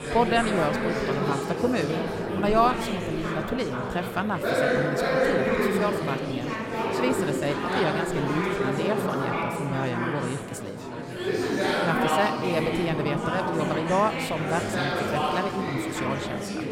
Podden görs på uppdrag av Hamsta kommun och när jag, som heter Linda Thulin, träffar Nafise på hennes kontor på socialförvaltningen så visade det sig att vi har ganska liknande erfarenheter från början av våra yrkesliv. Nafise är beteendevetare och jobbar idag som verksamhetsutvecklare inom socialtjänsten.